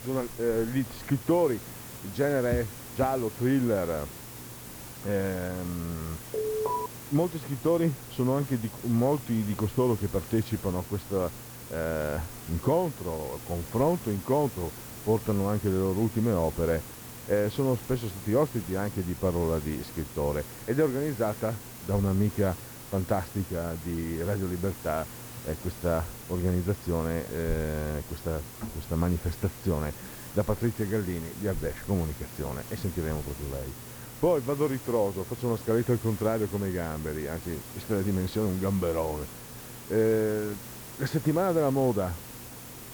gli scrittori. Il genere giallo thriller. Eh, molti scrittori sono anche di molti di costoro che partecipano a questo eh, incontro, confronto. Incontro portano anche le loro ultime opere. Eh, sono spesso stati ospiti anche di parola di scrittore ed è organizzata da un'amica fantastica di Radio Libertà, è eh, questa organizzazione, eh, questa, questa manifestazione, da Patrizia Gallini di Ardesh Comunicazione, e sentiremo proprio lei. Poi vado ritroso, faccio una scaletta al contrario come i gamberi, anzi, questa è la dimensione un gamberone. Eh, la settimana della moda,